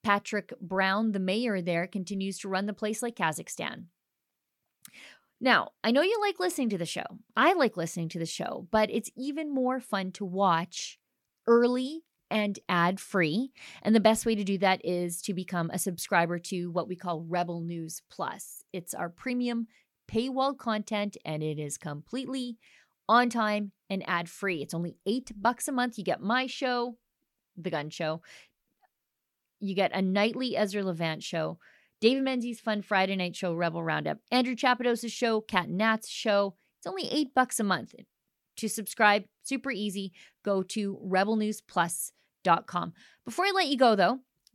Patrick Brown, the mayor there, continues to run the place like Kazakhstan. Now, I know you like listening to the show. I like listening to the show, but it's even more fun to watch early and ad-free. and the best way to do that is to become a subscriber to what we call rebel news plus. it's our premium paywall content and it is completely on time and ad-free. it's only eight bucks a month. you get my show, the gun show. you get a nightly ezra levant show. david menzie's fun friday night show, rebel roundup. andrew chapados' show, cat nat's show. it's only eight bucks a month. to subscribe, super easy. go to rebel news plus. Dot com. Before I let you go, though,